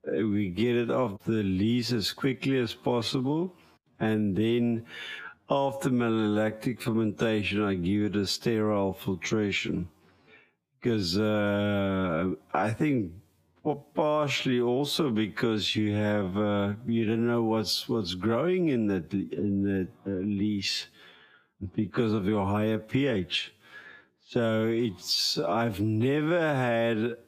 we get it off the lease as quickly as possible and then after malolactic fermentation i give it a sterile filtration because uh, i think partially also because you have uh, you don't know what's what's growing in that in that, uh, lees because of your higher ph so it's i've never had